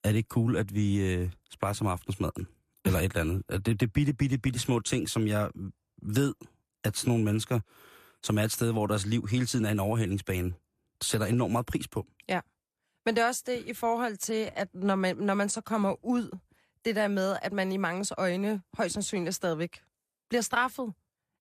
er det ikke cool, at vi øh, spiser som aftensmaden? Eller et eller andet. Det er bitte, bitte, bitte små ting, som jeg ved, at sådan nogle mennesker, som er et sted, hvor deres liv hele tiden er en overhændingsbane, sætter enormt meget pris på. Ja, men det er også det i forhold til, at når man, når man så kommer ud, det der med, at man i mange øjne højst sandsynligt stadigvæk bliver straffet.